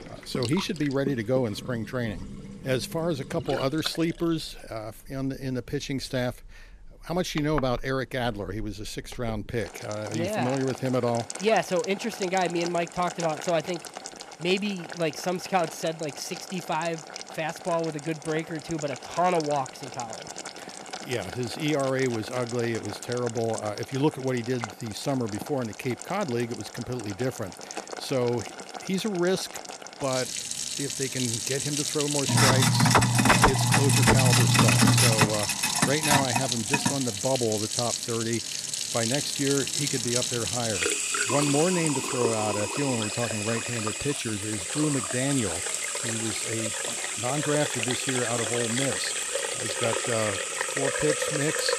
so he should be ready to go in spring training. As far as a couple other sleepers uh, in, the, in the pitching staff, how much do you know about Eric Adler? He was a sixth round pick. Uh, are yeah. you familiar with him at all? Yeah, so interesting guy. Me and Mike talked about So I think maybe like some scouts said, like 65 fastball with a good break or two, but a ton of walks in college. Yeah, his ERA was ugly. It was terrible. Uh, if you look at what he did the summer before in the Cape Cod League, it was completely different. So he's a risk, but. If they can get him to throw more strikes, uh, it's closer caliber stuff. So uh, right now I have him just on the bubble, the top 30. By next year, he could be up there higher. One more name to throw out at you when we're talking right-handed pitchers is Drew McDaniel. He was a non-drafted this year out of Ole Miss. Uh, he's got a uh, four-pitch mix,